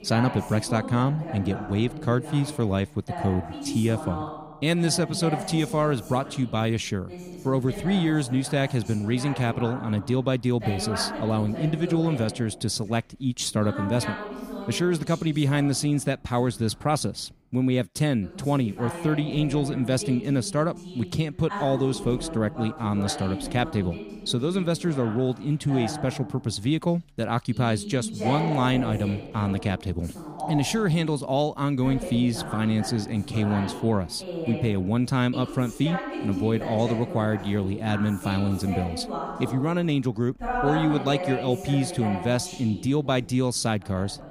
Sign up at Brex.com and get waived card fees for life with the code TFR. And this episode of TFR is brought to you by Assure. For over three years, Newstack has been raising capital on a deal by deal basis, allowing individual investors to select each startup investment. Assure is the company behind the scenes that powers this process. When we have 10, 20, or 30 angels investing in a startup, we can't put all those folks directly on the startup's cap table. So those investors are rolled into a special purpose vehicle that occupies just one line item on the cap table. And Assure handles all ongoing fees, finances, and K1s for us. We pay a one time upfront fee and avoid all the required yearly admin filings and bills. If you run an angel group or you would like your LPs to invest in deal by deal sidecars,